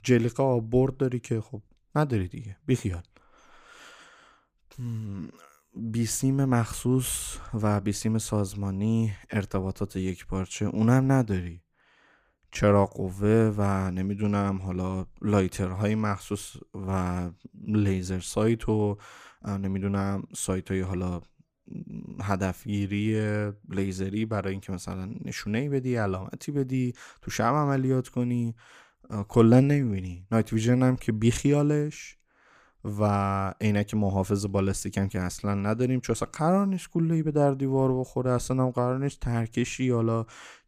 جلیقه برد داری که خب نداری دیگه بی خیال بیسیم مخصوص و بیسیم سازمانی ارتباطات یک پارچه اونم نداری چرا قوه و, و, و, و نمیدونم حالا لایترهای مخصوص و لیزر سایت نمیدونم سایت های حالا هدفگیری لیزری برای اینکه مثلا نشونه ای بدی علامتی بدی تو شب عملیات کنی کلا نمیبینی نایت ویژن هم که بی خیالش و اینه که محافظ بالستیکم که اصلا نداریم چون اصلا قرار نیست گلهی به در دیوار بخوره اصلا هم قرار نیست ترکشی حالا